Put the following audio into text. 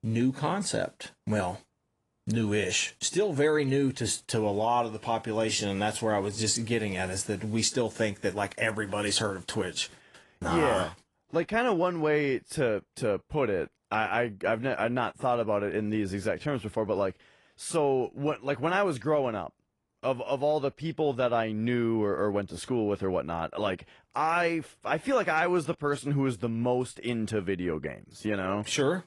new concept well new ish still very new to to a lot of the population and that's where I was just getting at is that we still think that like everybody's heard of twitch nah. yeah like kind of one way to to put it I, I I've, not, I've not thought about it in these exact terms before but like so what like when I was growing up, of, of all the people that i knew or, or went to school with or whatnot like I, f- I feel like i was the person who was the most into video games you know sure